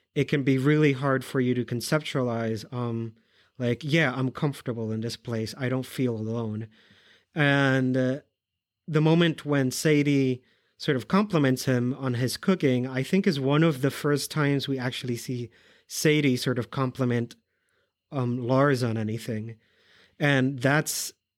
it can be really hard for you to conceptualize, um, like, yeah, I'm comfortable in this place. I don't feel alone. And uh, the moment when Sadie sort of compliments him on his cooking, I think is one of the first times we actually see Sadie sort of compliment um, Lars on anything. And that's